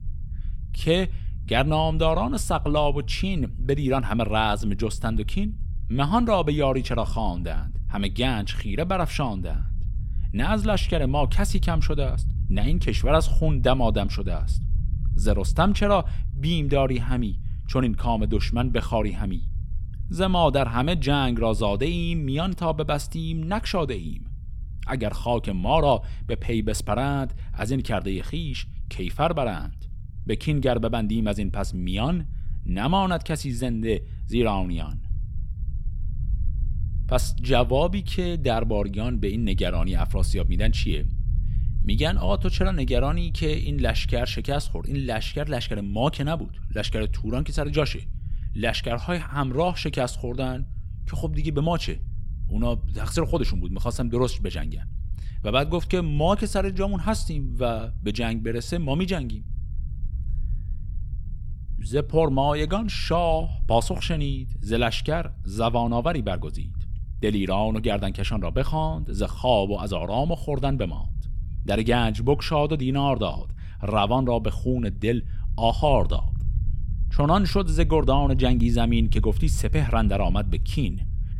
که گر نامداران سقلاب و چین به دیران همه رزم جستند و کین مهان را به یاری چرا خواندند همه گنج خیره برفشاندند نه از لشکر ما کسی کم شده است نه این کشور از خون دم آدم شده است ز رستم چرا بیمداری همی چون این کام دشمن بخاری همی ز ما در همه جنگ را زاده ایم میان تا ببستیم نکشاده ایم اگر خاک ما را به پی بسپرند از این کرده خیش کیفر برند به کینگر ببندیم از این پس میان نماند کسی زنده زیرانیان. پس جوابی که درباریان به این نگرانی افراسیاب میدن چیه میگن آقا تو چرا نگرانی که این لشکر شکست خورد این لشکر لشکر ما که نبود لشکر توران که سر جاشه لشکرهای همراه شکست خوردن که خب دیگه به ما چه اونا تقصیر خودشون بود میخواستم درست بجنگن و بعد گفت که ما که سر جامون هستیم و به جنگ برسه ما می جنگیم ز پرمایگان شاه پاسخ شنید ز لشکر زواناوری برگزید دل ایران و گردن کشان را بخواند ز خواب و از آرام و خوردن بماند در گنج بکشاد و دینار داد روان را به خون دل آهار داد چنان شد ز گردان جنگی زمین که گفتی سپه رندر آمد به کین